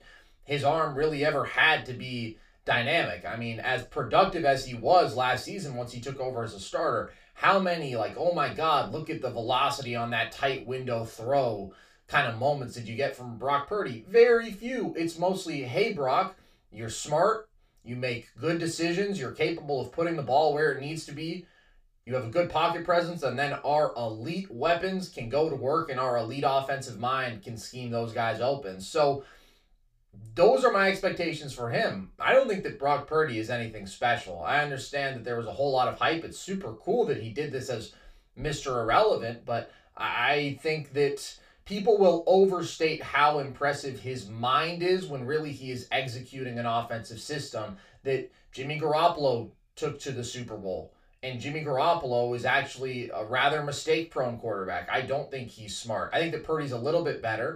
his arm really ever had to be. Dynamic. I mean, as productive as he was last season once he took over as a starter, how many, like, oh my God, look at the velocity on that tight window throw kind of moments did you get from Brock Purdy? Very few. It's mostly, hey, Brock, you're smart. You make good decisions. You're capable of putting the ball where it needs to be. You have a good pocket presence. And then our elite weapons can go to work and our elite offensive mind can scheme those guys open. So, those are my expectations for him. I don't think that Brock Purdy is anything special. I understand that there was a whole lot of hype. It's super cool that he did this as Mr. Irrelevant, but I think that people will overstate how impressive his mind is when really he is executing an offensive system that Jimmy Garoppolo took to the Super Bowl. And Jimmy Garoppolo is actually a rather mistake prone quarterback. I don't think he's smart. I think that Purdy's a little bit better,